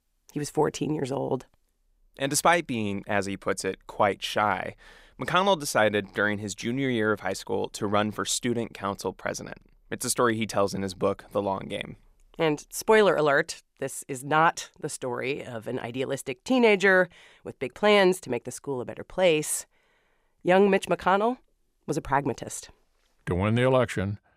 He was 14 years old. And despite being, as he puts it, quite shy, McConnell decided during his junior year of high school to run for student council president. It's a story he tells in his book, The Long Game. And spoiler alert, this is not the story of an idealistic teenager with big plans to make the school a better place. Young Mitch McConnell was a pragmatist. To win the election,